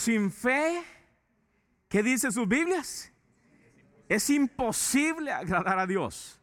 sin fe, ¿qué dice sus Biblias? Es imposible agradar a Dios